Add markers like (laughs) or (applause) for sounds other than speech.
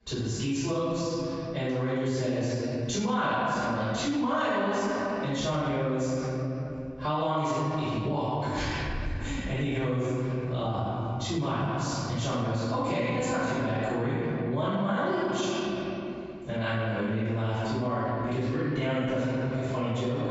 to the ski slopes, and the ranger says two miles, and they're like two miles, and Sean goes. How long is it if you walk? (laughs) and he goes, uh, two miles. And Sean goes, Okay, that's not too bad, Corey. One mile each. And I don't know, it made me laugh too hard because written down it doesn't look like a funny joke,